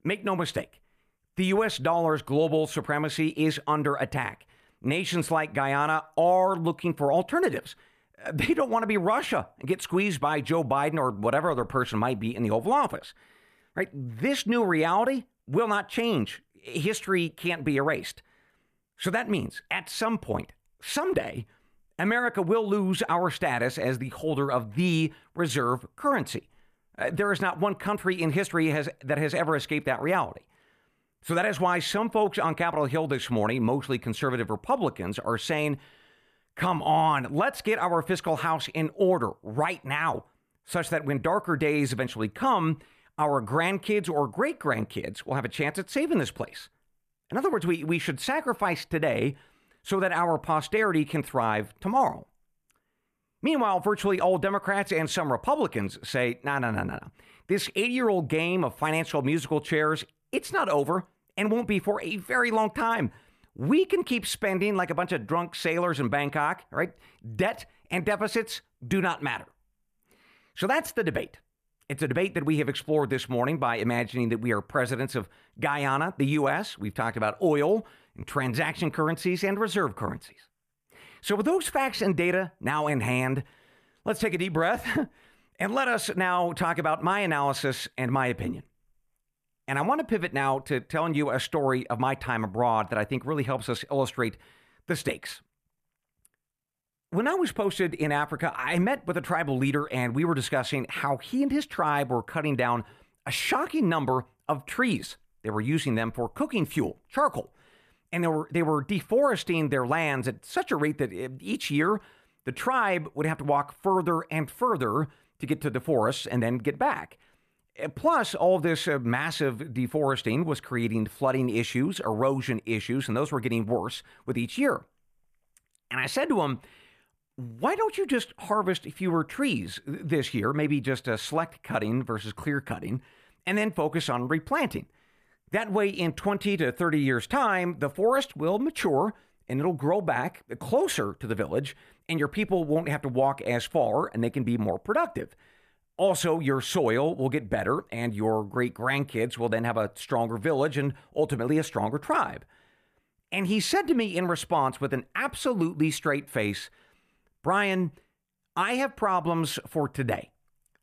make no mistake, the US dollar's global supremacy is under attack. Nations like Guyana are looking for alternatives. They don't want to be Russia and get squeezed by Joe Biden or whatever other person might be in the Oval Office. Right? This new reality will not change. History can't be erased. So that means at some point, Someday, America will lose our status as the holder of the reserve currency. Uh, there is not one country in history has that has ever escaped that reality. So that is why some folks on Capitol Hill this morning, mostly conservative Republicans, are saying, Come on, let's get our fiscal house in order right now, such that when darker days eventually come, our grandkids or great grandkids will have a chance at saving this place. In other words, we, we should sacrifice today. So that our posterity can thrive tomorrow. Meanwhile, virtually all Democrats and some Republicans say, no, no, no, no, no. This 80 year old game of financial musical chairs, it's not over and won't be for a very long time. We can keep spending like a bunch of drunk sailors in Bangkok, right? Debt and deficits do not matter. So that's the debate. It's a debate that we have explored this morning by imagining that we are presidents of Guyana, the US, we've talked about oil. And transaction currencies and reserve currencies. So, with those facts and data now in hand, let's take a deep breath and let us now talk about my analysis and my opinion. And I want to pivot now to telling you a story of my time abroad that I think really helps us illustrate the stakes. When I was posted in Africa, I met with a tribal leader and we were discussing how he and his tribe were cutting down a shocking number of trees. They were using them for cooking fuel, charcoal. And they were, they were deforesting their lands at such a rate that each year the tribe would have to walk further and further to get to the forests and then get back. And plus, all this uh, massive deforesting was creating flooding issues, erosion issues, and those were getting worse with each year. And I said to him, why don't you just harvest fewer trees this year, maybe just a select cutting versus clear cutting, and then focus on replanting? That way, in 20 to 30 years' time, the forest will mature and it'll grow back closer to the village, and your people won't have to walk as far and they can be more productive. Also, your soil will get better, and your great grandkids will then have a stronger village and ultimately a stronger tribe. And he said to me in response with an absolutely straight face Brian, I have problems for today.